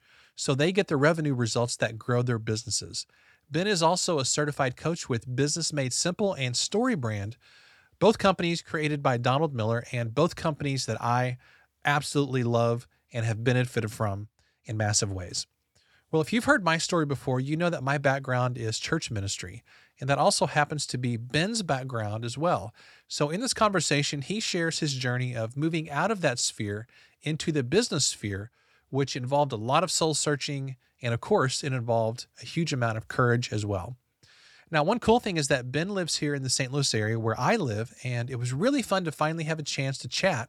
so they get the revenue results that grow their businesses. Ben is also a certified coach with Business Made Simple and Story Brand, both companies created by Donald Miller and both companies that I absolutely love and have benefited from in massive ways. Well, if you've heard my story before, you know that my background is church ministry. And that also happens to be Ben's background as well. So, in this conversation, he shares his journey of moving out of that sphere into the business sphere, which involved a lot of soul searching. And of course, it involved a huge amount of courage as well. Now one cool thing is that Ben lives here in the St. Louis area where I live and it was really fun to finally have a chance to chat